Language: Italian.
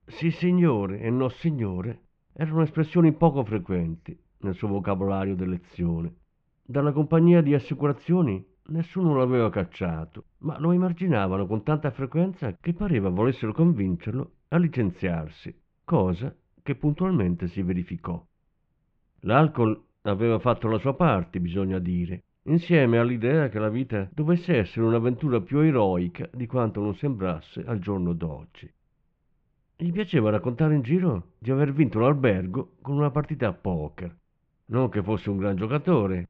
Sì signore e no signore erano espressioni poco frequenti nel suo vocabolario di lezione. Dalla compagnia di assicurazioni nessuno lo aveva cacciato, ma lo immaginavano con tanta frequenza che pareva volessero convincerlo a licenziarsi, cosa che puntualmente si verificò. L'alcol aveva fatto la sua parte, bisogna dire. Insieme all'idea che la vita dovesse essere un'avventura più eroica di quanto non sembrasse al giorno d'oggi. Gli piaceva raccontare in giro di aver vinto l'albergo con una partita a poker. Non che fosse un gran giocatore,